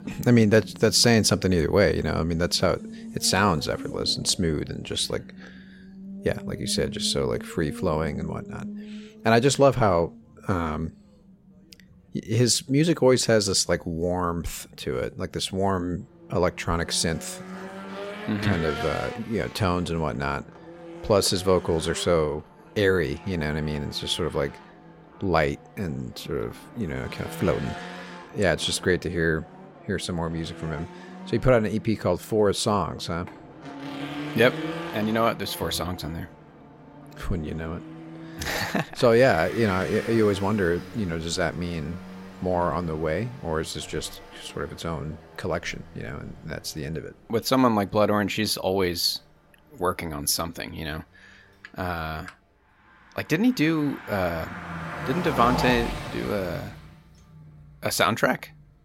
I mean, that's, that's saying something either way, you know, I mean, that's how it, it sounds effortless and smooth and just like, yeah, like you said, just so like free flowing and whatnot. And I just love how, um, his music always has this like warmth to it like this warm electronic synth mm-hmm. kind of uh, you know tones and whatnot plus his vocals are so airy you know what i mean it's just sort of like light and sort of you know kind of floating yeah it's just great to hear hear some more music from him so he put out an ep called four songs huh yep and you know what there's four songs on there Wouldn't you know it so yeah, you know, you always wonder, you know, does that mean more on the way, or is this just sort of its own collection? You know, and that's the end of it. With someone like Blood Orange, she's always working on something. You know, uh, like didn't he do? Uh, didn't Devante do a a soundtrack?